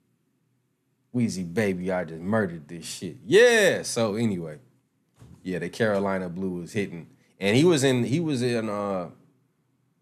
Wheezy baby, I just murdered this shit. Yeah. So anyway, yeah, the Carolina blue was hitting. And he was in, he was in uh,